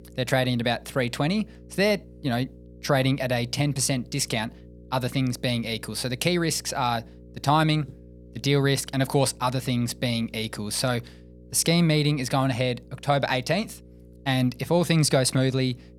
they're trading at about 320. So they're, you know, Trading at a 10% discount, other things being equal. So the key risks are the timing, the deal risk, and of course, other things being equal. So the scheme meeting is going ahead October 18th. And if all things go smoothly,